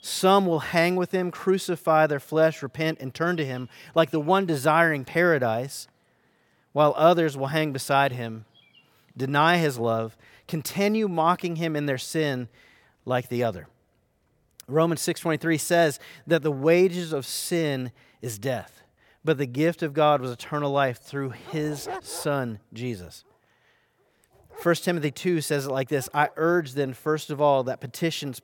Some will hang with him, crucify their flesh, repent, and turn to him, like the one desiring paradise, while others will hang beside him, deny His love, continue mocking Him in their sin like the other. Romans 6.23 says that the wages of sin is death, but the gift of God was eternal life through His Son, Jesus. 1 Timothy 2 says it like this, I urge then, first of all, that petitions,